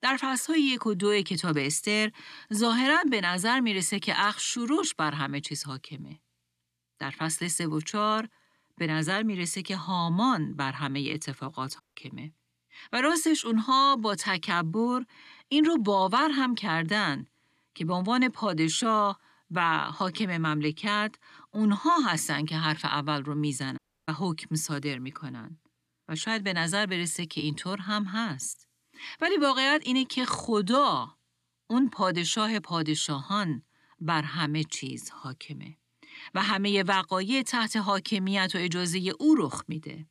فصل های یک و دو کتاب استر ظاهرا به نظر میرسه که اخ شروش بر همه چیز حاکمه. در فصل سه و چار به نظر میرسه که هامان بر همه اتفاقات حاکمه. و راستش اونها با تکبر این رو باور هم کردن که به عنوان پادشاه و حاکم مملکت اونها هستن که حرف اول رو میزنن حکم صادر میکنن و شاید به نظر برسه که اینطور هم هست ولی واقعیت اینه که خدا اون پادشاه پادشاهان بر همه چیز حاکمه و همه وقایع تحت حاکمیت و اجازه او رخ میده